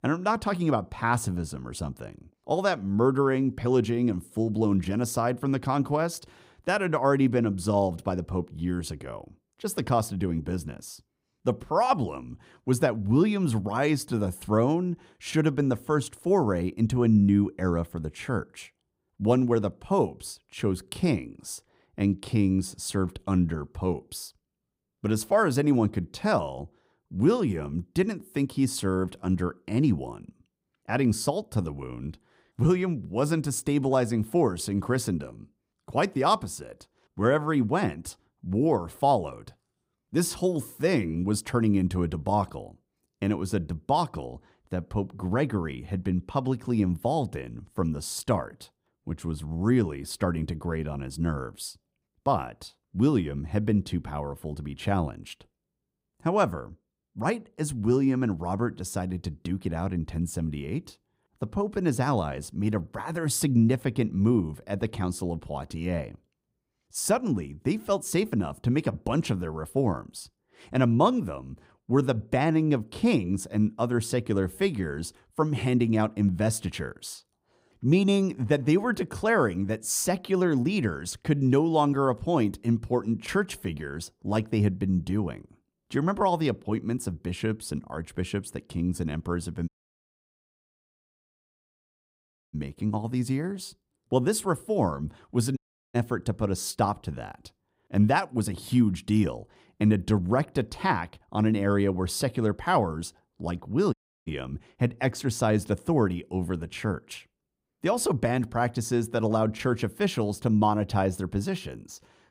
and i'm not talking about pacifism or something. all that murdering, pillaging, and full blown genocide from the conquest that had already been absolved by the pope years ago. just the cost of doing business. The problem was that William's rise to the throne should have been the first foray into a new era for the church, one where the popes chose kings, and kings served under popes. But as far as anyone could tell, William didn't think he served under anyone. Adding salt to the wound, William wasn't a stabilizing force in Christendom. Quite the opposite. Wherever he went, war followed. This whole thing was turning into a debacle, and it was a debacle that Pope Gregory had been publicly involved in from the start, which was really starting to grate on his nerves. But William had been too powerful to be challenged. However, right as William and Robert decided to duke it out in 1078, the Pope and his allies made a rather significant move at the Council of Poitiers. Suddenly, they felt safe enough to make a bunch of their reforms. And among them were the banning of kings and other secular figures from handing out investitures, meaning that they were declaring that secular leaders could no longer appoint important church figures like they had been doing. Do you remember all the appointments of bishops and archbishops that kings and emperors have been making all these years? Well, this reform was an effort to put a stop to that. And that was a huge deal. And a direct attack on an area where secular powers, like William, had exercised authority over the church. They also banned practices that allowed church officials to monetize their positions,